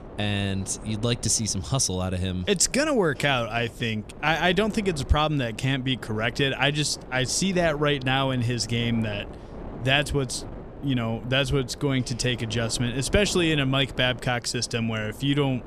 and you'd like to see some hustle out of him. It's gonna work out, I think. I, I don't think it's a problem that can't be corrected. I just I see that right now in his game that that's what's you know, that's what's going to take adjustment, especially in a Mike Babcock system where if you don't